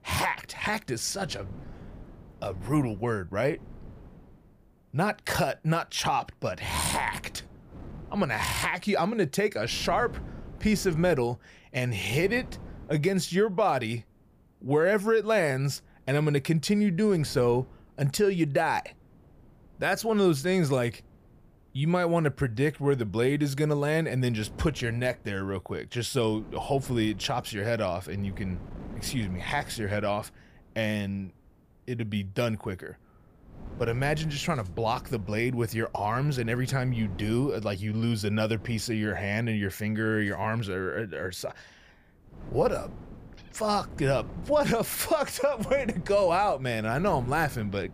Hacked, hacked is such a a brutal word, right? Not cut, not chopped, but hacked. I'm going to hack you. I'm going to take a sharp piece of metal and hit it against your body wherever it lands and I'm going to continue doing so until you die. That's one of those things like you might want to predict where the blade is gonna land, and then just put your neck there real quick, just so hopefully it chops your head off, and you can excuse me, hacks your head off, and it'd be done quicker. But imagine just trying to block the blade with your arms, and every time you do, like you lose another piece of your hand and your finger, or your arms, or what a fucked up, what a fucked up way to go out, man. I know I'm laughing, but